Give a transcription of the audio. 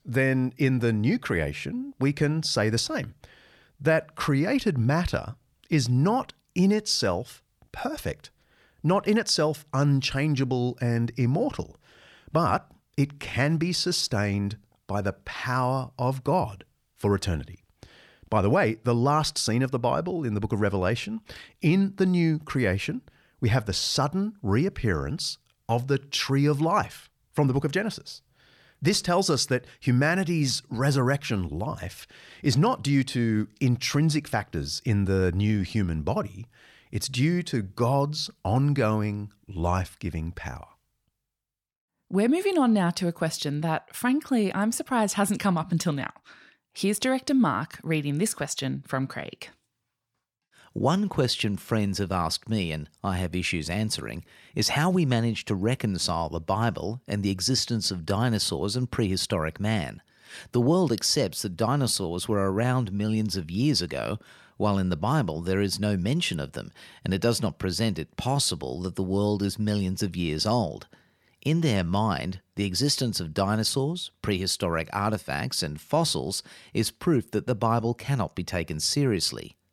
then in the new creation, we can say the same that created matter is not in itself perfect. Not in itself unchangeable and immortal, but it can be sustained by the power of God for eternity. By the way, the last scene of the Bible in the book of Revelation, in the new creation, we have the sudden reappearance of the tree of life from the book of Genesis. This tells us that humanity's resurrection life is not due to intrinsic factors in the new human body it's due to god's ongoing life-giving power. we're moving on now to a question that frankly i'm surprised hasn't come up until now here's director mark reading this question from craig. one question friends have asked me and i have issues answering is how we manage to reconcile the bible and the existence of dinosaurs and prehistoric man the world accepts that dinosaurs were around millions of years ago. While in the Bible there is no mention of them, and it does not present it possible that the world is millions of years old. In their mind, the existence of dinosaurs, prehistoric artifacts, and fossils is proof that the Bible cannot be taken seriously.